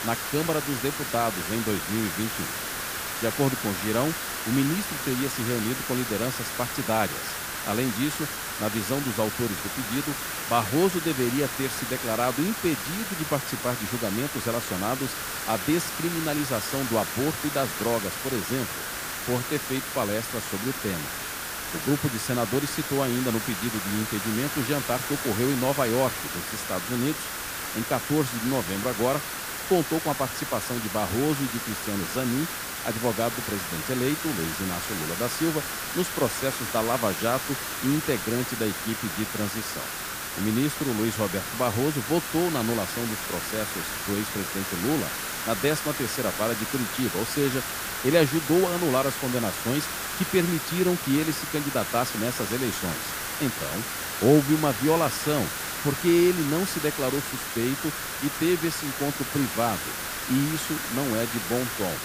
na Câmara dos Deputados em 2021. De acordo com Girão, o ministro teria se reunido com lideranças partidárias. Além disso, na visão dos autores do pedido, Barroso deveria ter se declarado impedido de participar de julgamentos relacionados à descriminalização do aborto e das drogas, por exemplo, por ter feito palestras sobre o tema. O grupo de senadores citou ainda no pedido de impedimento o jantar que ocorreu em Nova York, dos Estados Unidos, em 14 de novembro, agora, que contou com a participação de Barroso e de Cristiano Zanin advogado do presidente eleito Luiz Inácio Lula da Silva nos processos da Lava Jato e integrante da equipe de transição. O ministro Luiz Roberto Barroso votou na anulação dos processos do ex-presidente Lula na 13ª Vara de Curitiba, ou seja, ele ajudou a anular as condenações que permitiram que ele se candidatasse nessas eleições. Então, houve uma violação, porque ele não se declarou suspeito e teve esse encontro privado, e isso não é de bom tom.